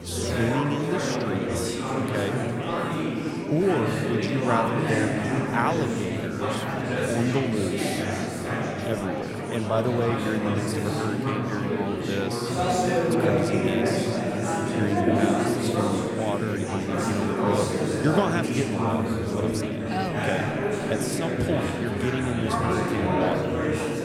swimming in the streets okay or would you rather there be alligators on the loose Everywhere. And by the way, you're in the midst of a hurricane during all of this. It's craziness. You're in your house, it's filling with water. You might Mm -hmm. need to get on the roof. You're going to have to get in the water, is what I'm saying. Oh, Okay? okay. At some point, you're getting in this hurricane water.